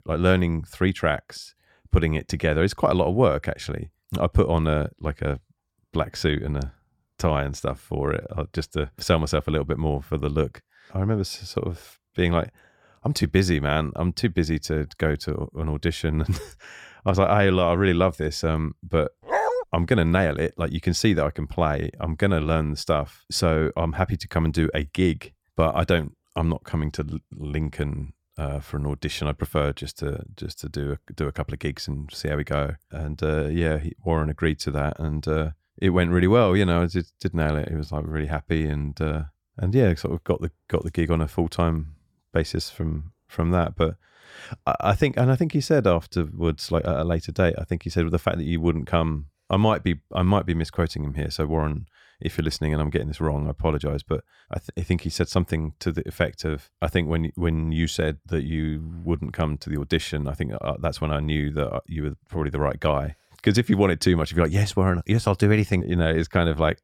like learning three tracks putting it together it's quite a lot of work actually yeah. I put on a like a black suit and a and stuff for it just to sell myself a little bit more for the look i remember sort of being like i'm too busy man i'm too busy to go to an audition and i was like "Hey, i really love this um but i'm gonna nail it like you can see that i can play i'm gonna learn the stuff so i'm happy to come and do a gig but i don't i'm not coming to lincoln uh for an audition i prefer just to just to do a, do a couple of gigs and see how we go and uh yeah warren agreed to that and uh it went really well, you know, I it did, did nail it. it was like really happy and uh, and yeah, sort of got the got the gig on a full-time basis from from that. but I, I think and I think he said afterwards like at a later date, I think he said, with well, the fact that you wouldn't come, I might be I might be misquoting him here. so Warren, if you're listening and I'm getting this wrong, I apologize, but I, th- I think he said something to the effect of I think when when you said that you wouldn't come to the audition, I think uh, that's when I knew that you were probably the right guy. Because if you want it too much, if you're like, "Yes, we're yes, I'll do anything," you know, it's kind of like,